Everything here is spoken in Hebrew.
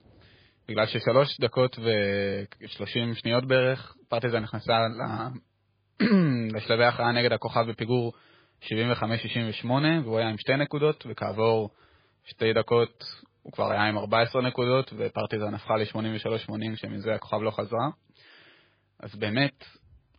בגלל ששלוש דקות ושלושים שניות בערך, פרטיזר נכנסה לשלבי ההכרעה נגד הכוכב בפיגור 75-68, והוא היה עם שתי נקודות, וכעבור שתי דקות הוא כבר היה עם 14 עשרה נקודות, ופרטיזר נפחה לשמונים ושלוש שמונים, שמזה הכוכב לא חזרה. אז באמת,